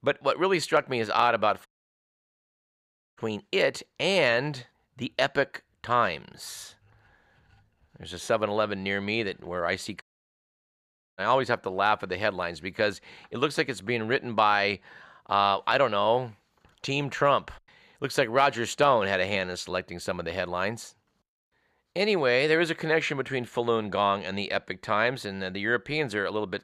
but what really struck me as odd about falun between it and the epic times there's a 7-eleven near me that where i see copies and i always have to laugh at the headlines because it looks like it's being written by uh, i don't know team trump it looks like roger stone had a hand in selecting some of the headlines Anyway, there is a connection between Falloon Gong and the Epic Times, and the Europeans are a little bit